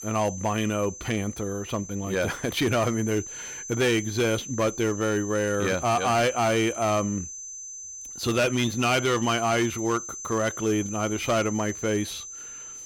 an albino panther or something like yeah. that. You know, I mean, they exist, but they're very rare. Yeah, I, yeah. I, I, um, so that means neither of my eyes work correctly, neither side of my face.